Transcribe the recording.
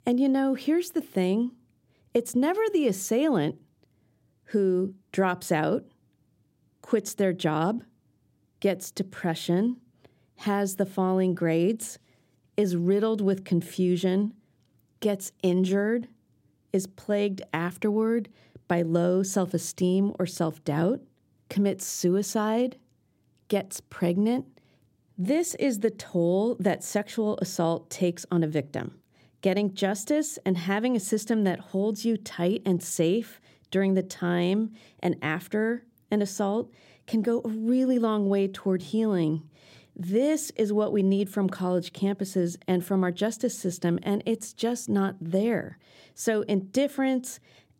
And you know, here's the thing it's never the assailant who drops out, quits their job, gets depression, has the falling grades, is riddled with confusion, gets injured, is plagued afterward by low self esteem or self doubt. Commits suicide, gets pregnant. This is the toll that sexual assault takes on a victim. Getting justice and having a system that holds you tight and safe during the time and after an assault can go a really long way toward healing. This is what we need from college campuses and from our justice system, and it's just not there. So, indifference,